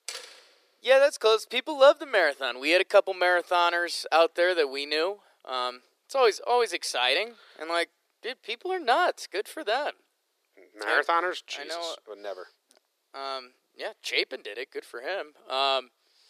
Yeah, that's close. People love the marathon. We had a couple marathoners out there that we knew. Um, it's always always exciting and like, dude, people are nuts. Good for them. Marathoners, hey, Jesus, but uh, well, never. Um, yeah, Chapin did it. Good for him. Um,